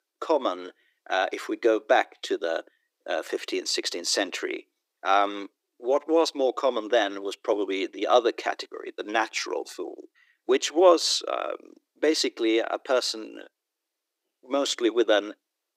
common. Uh, if we go back to the Fifteenth uh, sixteenth century. Um, what was more common then was probably the other category, the natural fool, which was um, basically a person, mostly with an